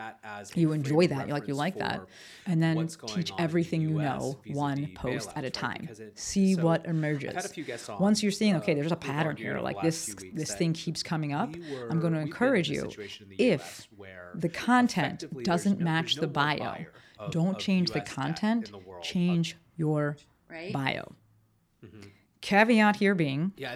You enjoy that, you like you like that, and then teach everything you know one post at a time. See what emerges. Once you're seeing okay, there's a pattern here, like this this thing keeps coming up, I'm going to encourage you if the content doesn't match the bio, don't change the content, change your bio caveat here being